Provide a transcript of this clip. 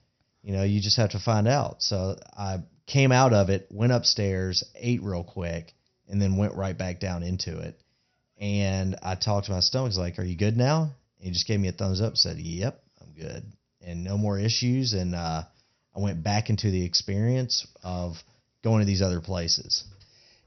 you know, you just have to find out. So I came out of it, went upstairs, ate real quick, and then went right back down into it. And I talked to my stomachs like, "Are you good now?" And he just gave me a thumbs up, and said, "Yep, I'm good, and no more issues." And uh, I went back into the experience of going to these other places